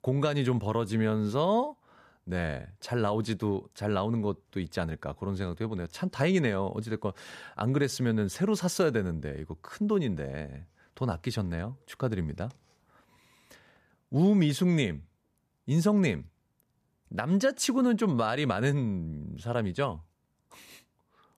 공간이 좀 벌어지면서, 네, 잘 나오지도, 잘 나오는 것도 있지 않을까. 그런 생각도 해보네요. 참 다행이네요. 어찌됐건. 안 그랬으면은 새로 샀어야 되는데. 이거 큰 돈인데. 돈 아끼셨네요. 축하드립니다. 우미숙님, 인성님. 남자치고는 좀 말이 많은 사람이죠?